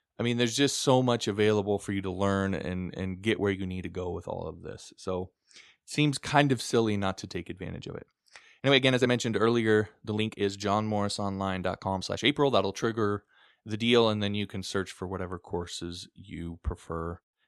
i mean there's just so much available for you to learn and and get where you need to go with all of this so it seems kind of silly not to take advantage of it Anyway, again, as I mentioned earlier, the link is johnmorrisonline.com/april. That'll trigger the deal, and then you can search for whatever courses you prefer.